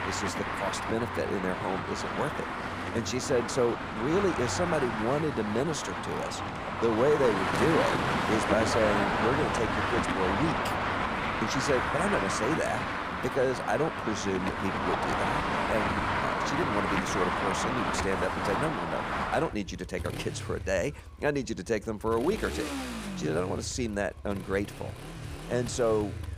It's just the cost benefit in their home isn't worth it." And she said, "So, really, if somebody wanted to minister to us the way they would do it is by saying, "We're going to take your kids for a week." And she said, "But I'm not going to say that." Because I don't presume that people would do that. And uh, she didn't want to be the sort of person who would stand up and say, No, no, no, no, I don't need you to take our kids for a day. I need you to take them for a week or two. She said, I don't want to seem that ungrateful. And so